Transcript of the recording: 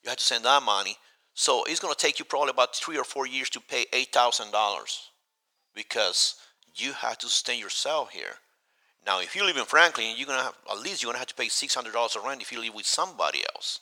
You have to send that money. So it's going to take you probably about three or four years to pay $8,000 because you have to sustain yourself here. Now, if you live in Franklin, you're going to have at least you're going to have to pay $600 a rent if you live with somebody else,